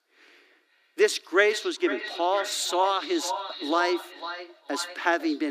This grace was given. Paul saw his life as having